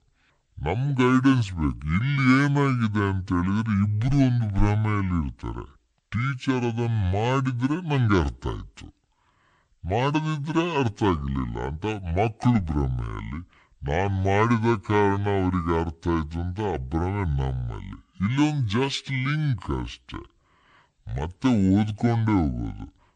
ನಮ್ಮ ಗೈಡೆನ್ಸ್ ಬೇಕು ಇಲ್ಲಿ ಏನಾಗಿದೆ ಅಂತೇಳಿದರೆ ಇಬ್ಬರು ಒಂದು ಭ್ರಮೆಯಲ್ಲಿರ್ತಾರೆ ಟೀಚರ್ ಅದನ್ನು ಮಾಡಿದರೆ ನಂಗೆ ಅರ್ಥ ಆಯಿತು ಮಾಡದಿದ್ರೆ ಅರ್ಥ ಆಗಲಿಲ್ಲ ಅಂತ ಮಕ್ಕಳು ಭ್ರಮೆಯಲ್ಲಿ ನಾನು ಮಾಡಿದ ಕಾರಣ ಅವರಿಗೆ ಅರ್ಥ ಆಯಿತು ಅಂತ ಆ ಭ್ರಮೆ ನಮ್ಮಲ್ಲಿ ಇಲ್ಲೊಂದು ಜಸ್ಟ್ ಲಿಂಕ್ ಅಷ್ಟೇ ಮತ್ತೆ ಓದ್ಕೊಂಡೇ ಹೋಗೋದು